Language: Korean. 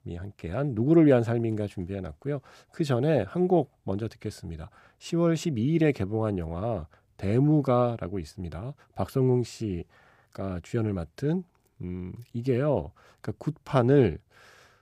함께한 누구를 위한 삶인가 준비해 놨고요. 그 전에 한곡 먼저 듣겠습니다. 10월 12일에 개봉한 영화 대무가라고 있습니다. 박성웅 씨가 주연을 맡은 음, 이게요. 그 굿판을